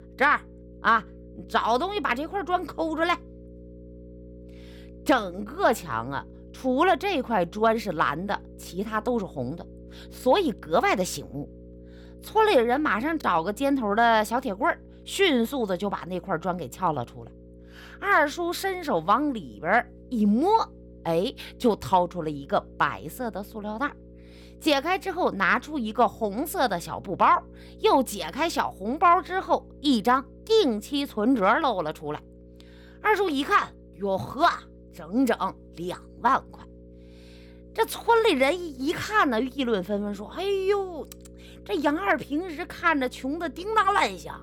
这儿啊，你找东西，把这块砖抠出来。”整个墙啊，除了这块砖是蓝的，其他都是红的。所以格外的醒目。村里人马上找个尖头的小铁棍，迅速的就把那块砖给撬了出来。二叔伸手往里边一摸，哎，就掏出了一个白色的塑料袋。解开之后，拿出一个红色的小布包，又解开小红包之后，一张定期存折露了出来。二叔一看，哟呵，整整两万块。这村里人一一看呢，议论纷纷，说：“哎呦，这杨二平时看着穷的叮当乱